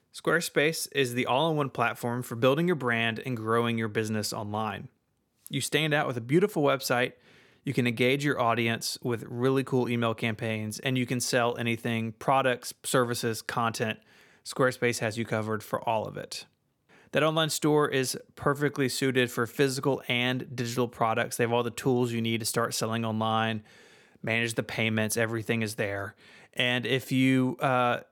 Squarespace is the all in one platform for building your brand and growing your business online. You stand out with a beautiful website, you can engage your audience with really cool email campaigns, and you can sell anything products, services, content. Squarespace has you covered for all of it. That online store is perfectly suited for physical and digital products. They have all the tools you need to start selling online, manage the payments. Everything is there. And if you